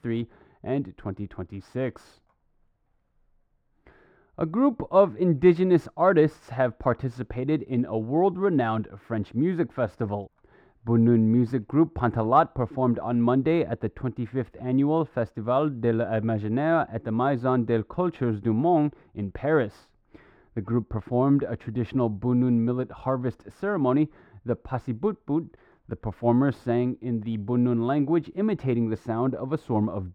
and 2026. A group of indigenous artists have participated in a world-renowned French music festival. Bunun music group Pantalat performed on Monday at the 25th annual Festival de l'Imaginaire at the Maison des Cultures du Monde in Paris. The group performed a traditional Bunun millet harvest ceremony, the Passibutbut, the performers sang in the Bunun language, imitating the sound of a swarm of